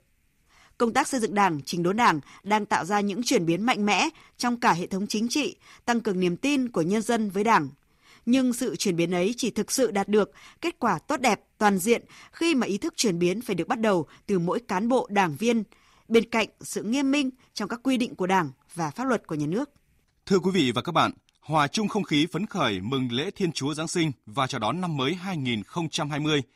Công tác xây dựng Đảng chỉnh đốn Đảng đang tạo ra những chuyển biến mạnh mẽ trong cả hệ thống chính trị, tăng cường niềm tin của nhân dân với Đảng. Nhưng sự chuyển biến ấy chỉ thực sự đạt được kết quả tốt đẹp toàn diện khi mà ý thức chuyển biến phải được bắt đầu từ mỗi cán bộ đảng viên, bên cạnh sự nghiêm minh trong các quy định của Đảng và pháp luật của nhà nước. Thưa quý vị và các bạn, hòa chung không khí phấn khởi mừng lễ Thiên Chúa Giáng sinh và chào đón năm mới 2020.